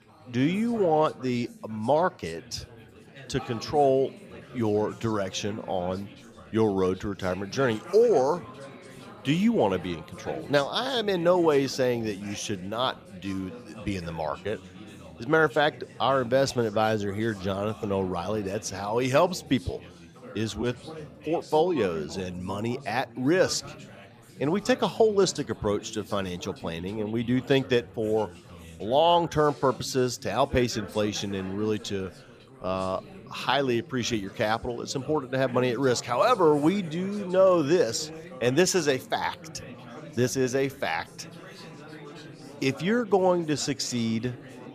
do you want the market to control your direction on your road to retirement journey or do you want to be in control now i am in no way saying that you should not do be in the market as a matter of fact our investment advisor here jonathan o'reilly that's how he helps people is with portfolios and money at risk and we take a holistic approach to financial planning and we do think that for long term purposes to outpace inflation and really to uh, highly appreciate your capital it's important to have money at risk however we do know this and this is a fact. This is a fact. If you're going to succeed